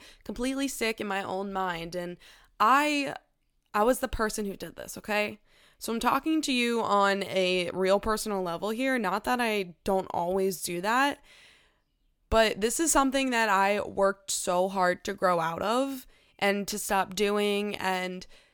completely sick in my own mind and i i was the person who did this okay so, I'm talking to you on a real personal level here. Not that I don't always do that, but this is something that I worked so hard to grow out of and to stop doing. And